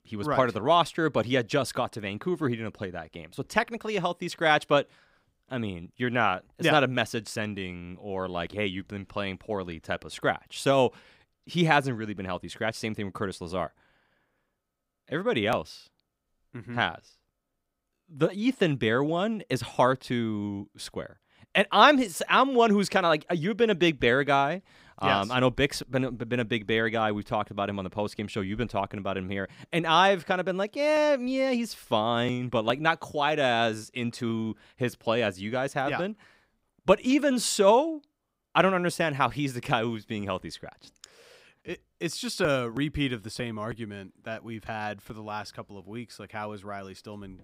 he was right. part of the roster, but he had just got to Vancouver. He didn't play that game, so technically a healthy scratch. But I mean, you're not—it's yeah. not a message sending or like, hey, you've been playing poorly type of scratch. So he hasn't really been healthy scratch. Same thing with Curtis Lazar. Everybody else mm-hmm. has the Ethan Bear one is hard to square and I'm, his, I'm one who's kind of like, you've been a big bear guy. Um, yes. i know bick's been, been a big bear guy. we've talked about him on the postgame show. you've been talking about him here. and i've kind of been like, yeah, yeah, he's fine, but like not quite as into his play as you guys have yeah. been. but even so, i don't understand how he's the guy who's being healthy scratched. It, it's just a repeat of the same argument that we've had for the last couple of weeks, like how is riley stillman